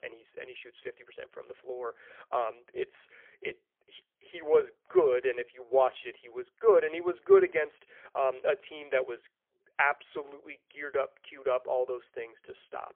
and he's and he shoots 50 percent from the floor um it's it he was good, and if you watched it, he was good and he was good against um, a team that was absolutely geared up, queued up, all those things to